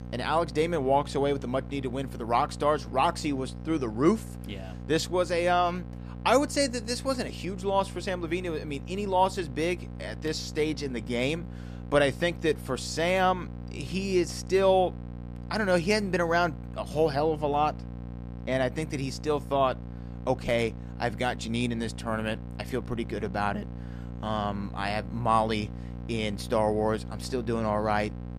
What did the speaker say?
And Alex Damon walks away with the much needed win for the Rockstars. Roxy was through the roof. Yeah. This was a, um, I would say that this wasn't a huge loss for Sam Levine. Was, I mean, any loss is big at this stage in the game. But I think that for Sam, he is still, I don't know, he hadn't been around a whole hell of a lot. And I think that he still thought, okay, I've got Janine in this tournament, I feel pretty good about it. Um, I have Molly in Star Wars. I'm still doing all right.